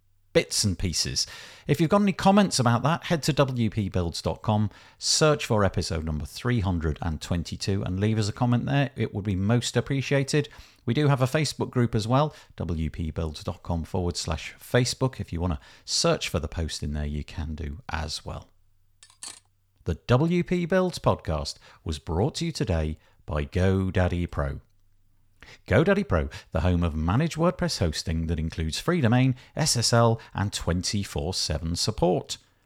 bits and pieces. If you've got any comments about that, head to wpbuilds.com, search for episode number 322, and leave us a comment there. It would be most appreciated. We do have a Facebook group as well wpbuilds.com forward slash Facebook. If you want to search for the post in there, you can do as well. The WP Builds podcast was brought to you today by GoDaddy Pro. GoDaddy Pro, the home of managed WordPress hosting that includes free domain, SSL, and 24 7 support.